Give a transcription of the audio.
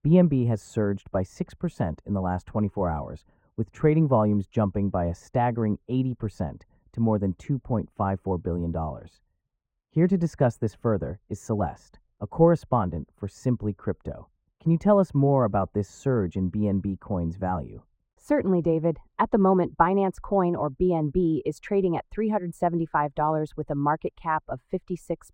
BNB has surged by 6% in the last 24 hours, with trading volumes jumping by a staggering 80% to more than $2.54 billion. Here to discuss this further is Celeste, a correspondent for Simply Crypto. Can you tell us more about this surge in BNB coin's value? Certainly, David. At the moment, Binance Coin or BNB is trading at $375 with a market cap of